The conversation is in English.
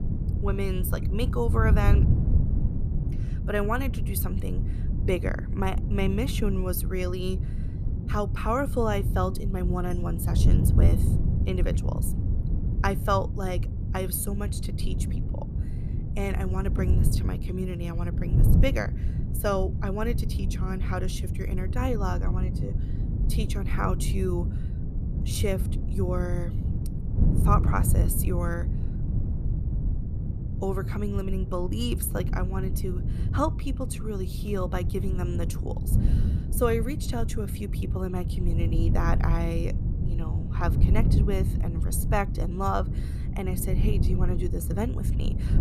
women's like makeover event but i wanted to do something bigger my my mission was really how powerful i felt in my one-on-one sessions with individuals i felt like i have so much to teach people and i want to bring this to my community i want to bring this bigger so, I wanted to teach on how to shift your inner dialogue. I wanted to teach on how to shift your thought process, your overcoming limiting beliefs. Like, I wanted to help people to really heal by giving them the tools. So, I reached out to a few people in my community that I you know, have connected with and respect and love. And I said, Hey, do you want to do this event with me?